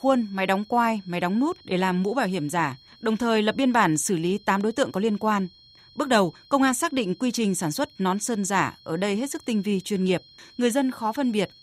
máy đóng quai, máy đóng nút để làm mũ bảo hiểm giả, đồng thời lập biên bản xử lý 8 đối tượng có liên quan. Bước đầu, công an xác định quy trình sản xuất nón sơn giả ở đây hết sức tinh vi chuyên nghiệp. Người dân khó phân biệt